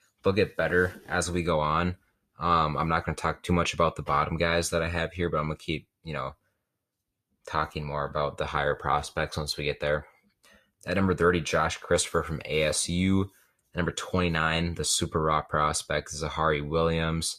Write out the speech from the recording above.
They'll get better as we go on. Um, I'm not going to talk too much about the bottom guys that I have here, but I'm going to keep you know talking more about the higher prospects once we get there. At number 30, Josh Christopher from ASU. At number 29, the Super Raw Prospect, Zahari Williams.